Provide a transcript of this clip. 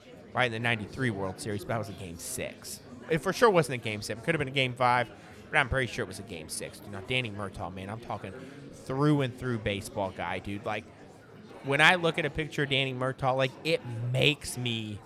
right in the '93 World Series, but that was a Game Six. It for sure wasn't a game seven. Could have been a game five, but I'm pretty sure it was a game six. You know, Danny Murtaugh, man. I'm talking through and through baseball guy, dude. Like when I look at a picture of Danny Murtaugh, like it makes me